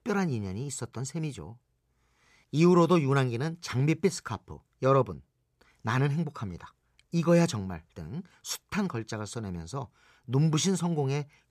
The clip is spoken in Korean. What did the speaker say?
인연이 있었던 셈이죠. 이후로도 윤난기는 장밋빛 스카프 여러분 나는 행복합니다. 이거야 정말 등 숱한 걸작을 써내면서 눈부신 성공의